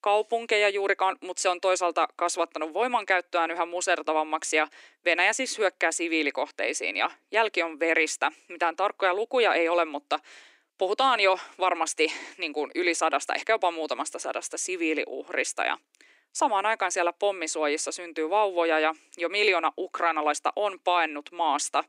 kaupunkeja juurikaan, mutta se on toisaalta kasvattanut voimankäyttöään yhä musertavammaksi ja Venäjä siis hyökkää siviilikohteisiin ja jälki on veristä. Mitään tarkkoja lukuja ei ole, mutta puhutaan jo varmasti niin kuin yli sadasta, ehkä jopa muutamasta sadasta siviiliuhrista. Ja Samaan aikaan siellä pommisuojissa syntyy vauvoja ja jo miljoona ukrainalaista on paennut maasta.